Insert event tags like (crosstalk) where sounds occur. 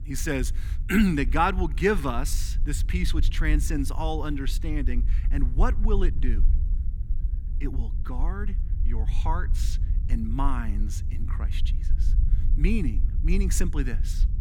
He says (clears throat) that God will give us this peace which transcends all understanding and what will it do It will guard your hearts and minds in Christ Jesus Meaning meaning simply this